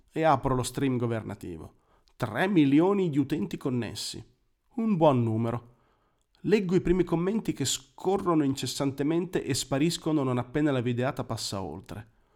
e apro lo stream governativo. 3 milioni di utenti connessi. Un buon numero. Leggo i primi commenti che scorrono incessantemente e spariscono non appena la videata passa oltre.